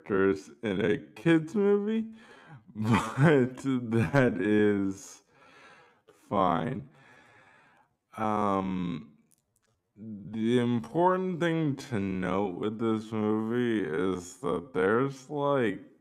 in a kids' movie, but that is fine. Um, the important thing to note with this movie is that there's like,